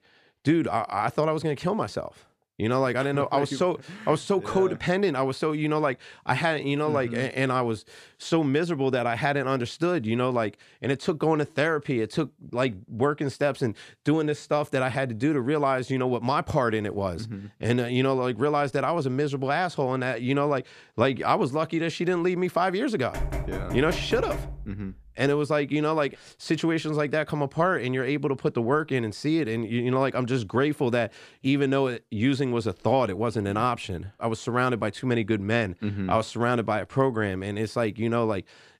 dude, I, I thought I was gonna kill myself. You know, like I didn't know I was so I was so yeah. codependent. I was so, you know, like I hadn't, you know, like mm-hmm. and, and I was so miserable that I hadn't understood, you know, like and it took going to therapy, it took like working steps and doing this stuff that I had to do to realize, you know, what my part in it was. Mm-hmm. And uh, you know, like realize that I was a miserable asshole and that, you know, like like I was lucky that she didn't leave me five years ago. Yeah. You know, she should have. Mm-hmm. And it was like, you know, like situations like that come apart and you're able to put the work in and see it. And, you, you know, like I'm just grateful that even though it, using was a thought, it wasn't an option. I was surrounded by too many good men, mm-hmm. I was surrounded by a program. And it's like, you know, like